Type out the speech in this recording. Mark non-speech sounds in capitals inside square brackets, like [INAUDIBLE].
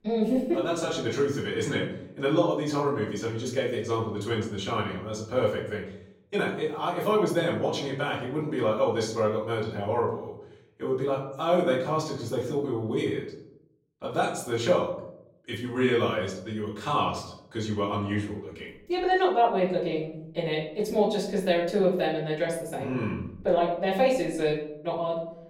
[LAUGHS] but that's actually the truth of it, isn't it? In a lot of these horror movies, I mean, you just gave the example of the twins in The Shining. I mean, that's a perfect thing. You know, it, I, if I was them watching it back, it wouldn't be like, oh, this is where I got murdered. How horrible. It would be like, oh, they cast us because they thought we were weird. But that's the shock. If you realised that you were cast because you were unusual looking. Yeah, but they're not that weird looking in it. It's more just because there are two of them and they're dressed the same. Mm. But like their faces are not odd.